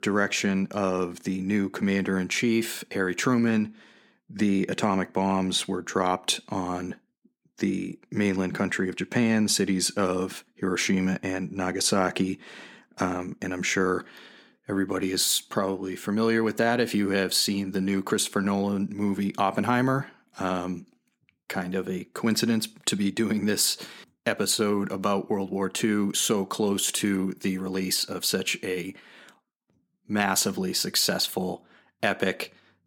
direction of the new commander in chief, Harry Truman, the atomic bombs were dropped on the mainland country of Japan, cities of Hiroshima and Nagasaki. Um, and I'm sure everybody is probably familiar with that if you have seen the new Christopher Nolan movie Oppenheimer. Um, Kind of a coincidence to be doing this episode about World War II so close to the release of such a massively successful epic